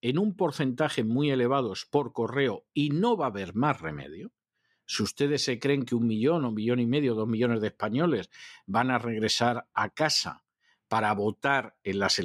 en un porcentaje muy elevado es por correo y no va a haber más remedio. Si ustedes se creen que un millón, un millón y medio, dos millones de españoles van a regresar a casa para votar en las